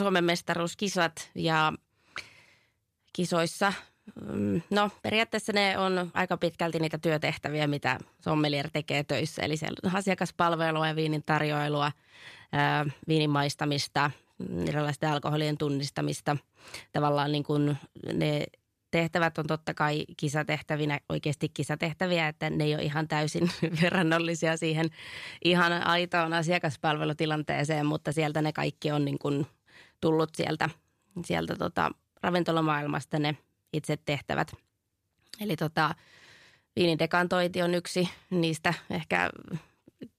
mestaruuskisat ja kisoissa No periaatteessa ne on aika pitkälti niitä työtehtäviä, mitä sommelier tekee töissä. Eli siellä on asiakaspalvelua ja viinin tarjoilua, viinin maistamista, erilaisten alkoholien tunnistamista. Tavallaan niin kuin ne tehtävät on totta kai kisatehtävinä, oikeasti kisatehtäviä, että ne ei ole ihan täysin verrannollisia siihen ihan aitoon asiakaspalvelutilanteeseen, mutta sieltä ne kaikki on niin kuin tullut sieltä, sieltä tota ravintolamaailmasta ne itse tehtävät. Eli tota, on yksi niistä ehkä